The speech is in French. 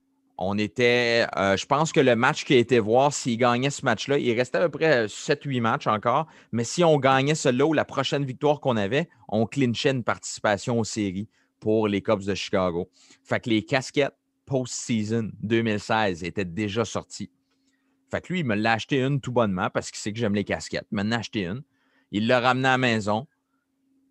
on était. Euh, je pense que le match qui a été voir, s'il si gagnait ce match-là, il restait à peu près 7-8 matchs encore. Mais si on gagnait ce là ou la prochaine victoire qu'on avait, on clinchait une participation aux séries pour les Cubs de Chicago. Fait que les casquettes. Post-season 2016 était déjà sorti. Fait que lui, il me l'a acheté une tout bonnement parce qu'il sait que j'aime les casquettes. Il m'a acheté une, il l'a ramené à la maison,